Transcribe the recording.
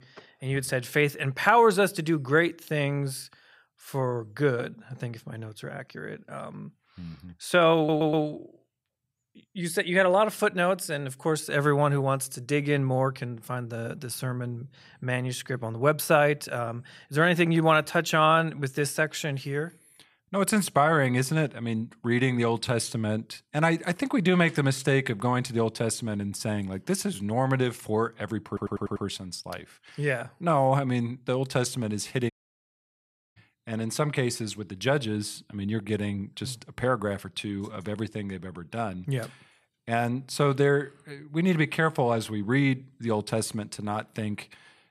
And you had said, faith empowers us to do great things for good. I think if my notes are accurate. Um, mm-hmm. So you said you had a lot of footnotes, and of course everyone who wants to dig in more can find the the sermon manuscript on the website. Um, is there anything you want to touch on with this section here? No it's inspiring isn't it? I mean reading the Old Testament and I, I think we do make the mistake of going to the Old Testament and saying like this is normative for every person's life. Yeah. No, I mean the Old Testament is hitting and in some cases with the judges, I mean you're getting just a paragraph or two of everything they've ever done. Yeah. And so there we need to be careful as we read the Old Testament to not think